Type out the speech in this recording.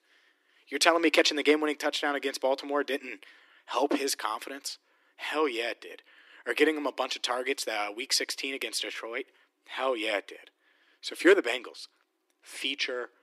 You're telling me catching the game-winning touchdown against Baltimore didn't help his confidence? Hell yeah, it did. Or getting him a bunch of targets that week 16 against Detroit? Hell yeah, it did. So if you're the Bengals, feature